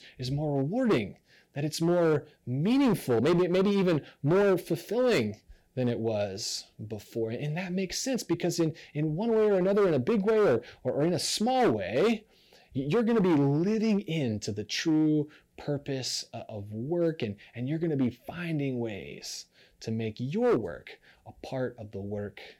is more rewarding, that it's more meaningful, maybe, maybe even more fulfilling than it was before. And that makes sense because in, in one way or another, in a big way or or, or in a small way, you're gonna be living into the true purpose of work and, and you're gonna be finding ways. To make your work a part of the work